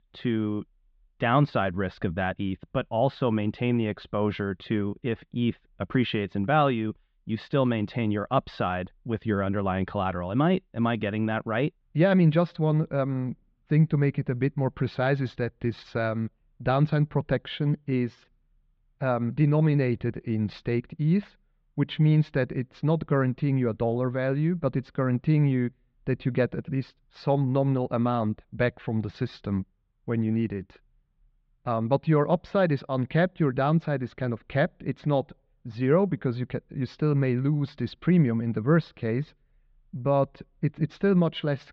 to downside risk of that eth but also maintain the exposure to if eth appreciates in value you still maintain your upside with your underlying collateral am I am I getting that right yeah I mean just one um, thing to make it a bit more precise is that this um, downside protection is, um, denominated in staked ETH, which means that it's not guaranteeing you a dollar value, but it's guaranteeing you that you get at least some nominal amount back from the system when you need it. Um, but your upside is uncapped, your downside is kind of capped. It's not zero because you ca- you still may lose this premium in the worst case, but it, it's still much less